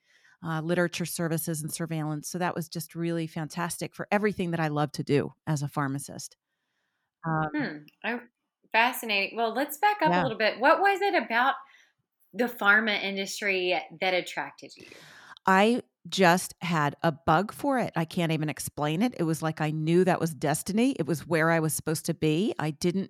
uh, literature services, and surveillance. So that was just really fantastic for everything that I love to do as a pharmacist. I um, hmm. Fascinating. Well, let's back up yeah. a little bit. What was it about the pharma industry that attracted you? I just had a bug for it. I can't even explain it. It was like I knew that was destiny. It was where I was supposed to be. I didn't.